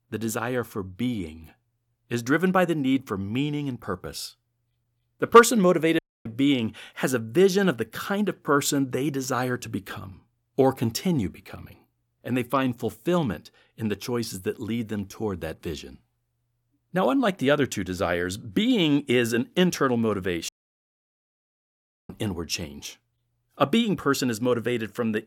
the desire for being, is driven by the need for meaning and purpose. The person motivated by being has a vision of the kind of person they desire to become or continue becoming. And they find fulfillment in the choices that lead them toward that vision. Now, unlike the other two desires, being is an internal motivation on inward change. A being person is motivated from the